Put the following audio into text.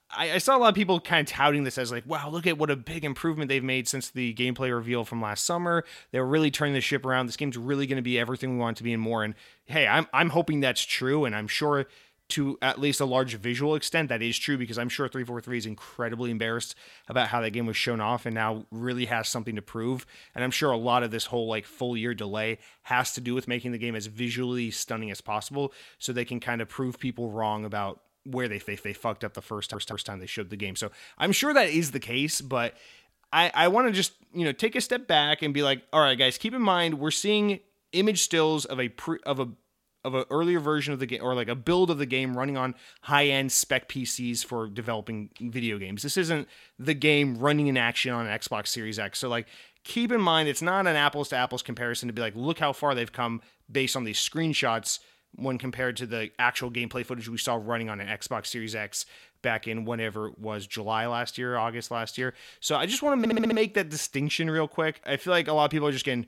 I, I saw a lot of people kind of touting this as like, "Wow, look at what a big improvement they've made since the gameplay reveal from last summer." They're really turning the ship around. This game's really going to be everything we want it to be and more. And hey, I'm I'm hoping that's true, and I'm sure to at least a large visual extent that is true because I'm sure 343 is incredibly embarrassed about how that game was shown off and now really has something to prove and I'm sure a lot of this whole like full year delay has to do with making the game as visually stunning as possible so they can kind of prove people wrong about where they fucked up the first time they showed the game so I'm sure that is the case but I I want to just you know take a step back and be like all right guys keep in mind we're seeing image stills of a pr- of a of an earlier version of the game or like a build of the game running on high-end spec PCs for developing video games. This isn't the game running in action on an Xbox Series X. So like, keep in mind, it's not an apples to apples comparison to be like, look how far they've come based on these screenshots when compared to the actual gameplay footage we saw running on an Xbox Series X back in whenever it was July last year, August last year. So I just want to make that distinction real quick. I feel like a lot of people are just getting